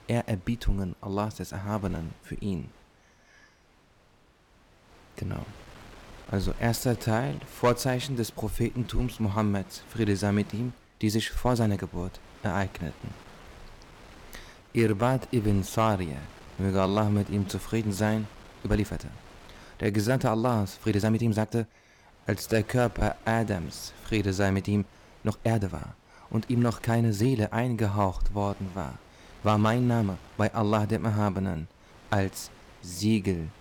Ehrerbietungen Allahs des Erhabenen für ihn. Genau, also erster Teil, Vorzeichen des Prophetentums Mohammed, Friede sei ihm, die sich vor seiner Geburt ereigneten. Girbat ibn Saria, möge Allah mit ihm zufrieden sein, überlieferte. Der Gesandte Allahs, Friede sei mit ihm, sagte, als der Körper Adams, Friede sei mit ihm, noch Erde war und ihm noch keine Seele eingehaucht worden war, war mein Name bei Allah dem Erhabenen als Siegel